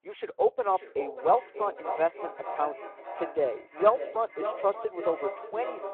you should open up a Wealthfront investment account today. Wealthfront is trusted with over